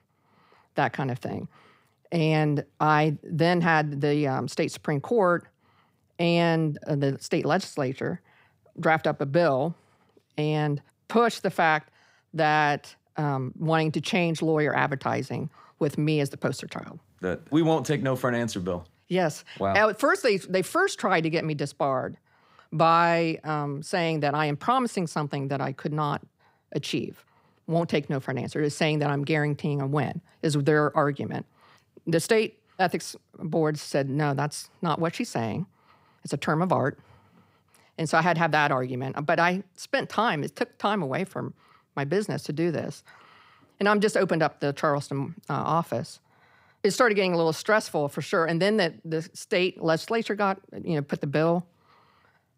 that kind of thing, and I then had the um, state supreme court and the state legislature draft up a bill and push the fact that um, wanting to change lawyer advertising with me as the poster child that we won't take no for an answer bill yes wow. at first they, they first tried to get me disbarred by um, saying that i am promising something that i could not achieve won't take no for an answer is saying that i'm guaranteeing a win is their argument the state ethics board said no that's not what she's saying it's a term of art. And so I had to have that argument. But I spent time, it took time away from my business to do this. And I'm just opened up the Charleston uh, office. It started getting a little stressful for sure. And then the, the state legislature got, you know, put the bill.